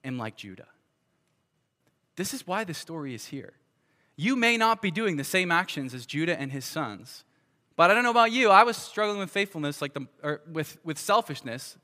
am like judah this is why the story is here you may not be doing the same actions as judah and his sons but i don't know about you i was struggling with faithfulness like the, or with, with selfishness